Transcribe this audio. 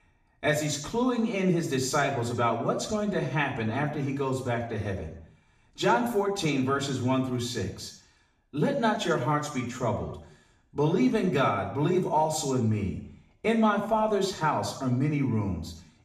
as he's cluing in his disciples about what's going to happen after he goes back to heaven. John 14 verses 1 through 6 Let not your hearts be troubled. Believe in God, believe also in me. In my Father's house are many rooms.